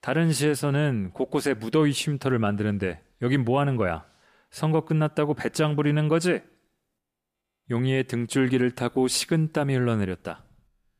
다른 시에서는 곳곳에 무더위 쉼터를 만드는데 여긴뭐 하는 거야? 선거 끝났다고 배짱 부리는 거지? 용희의 등줄기를 타고 식은땀이 흘러내렸다.